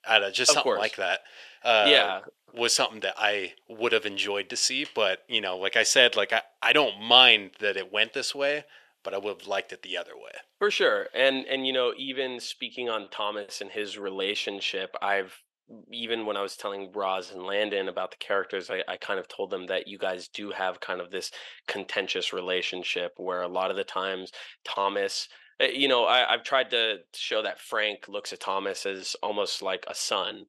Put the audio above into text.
out of just something of like that, uh, yeah. was something that I would have enjoyed to see. But, you know, like I said, like, I, I don't mind that it went this way, but I would have liked it the other way for sure. And, and, you know, even speaking on Thomas and his relationship, I've, even when I was telling Roz and Landon about the characters, I, I kind of told them that you guys do have kind of this contentious relationship where a lot of the times Thomas, you know, I, I've tried to show that Frank looks at Thomas as almost like a son.